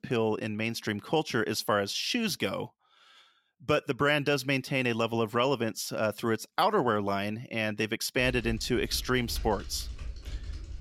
in mainstream culture as far as shoes go. But the brand does maintain a level of relevance uh, through its outerwear line and they've expanded into extreme sports.